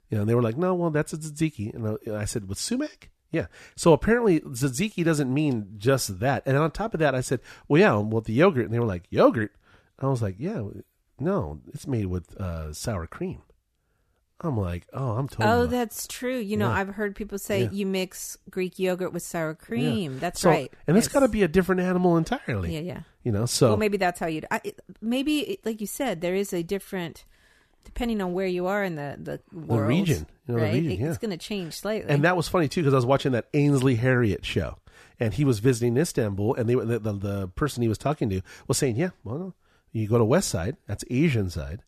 know. And they were like, No, well, that's a tzatziki, and I, and I said, With sumac, yeah. So apparently, tzatziki doesn't mean just that. And on top of that, I said, Well, yeah, well, the yogurt, and they were like, Yogurt. I was like, Yeah, no, it's made with uh, sour cream. I'm like, Oh, I'm totally Oh, that's it. true. You yeah. know, I've heard people say yeah. you mix Greek yogurt with sour cream. Yeah. That's so, right. And yes. it's got to be a different animal entirely. Yeah, yeah. You know, so well, maybe that's how you'd. I, maybe, like you said, there is a different. Depending on where you are in the region. It's going to change slightly. And that was funny, too, because I was watching that Ainsley Harriet show, and he was visiting Istanbul, and they, the, the, the person he was talking to was saying, Yeah, well, you go to west side, that's Asian side,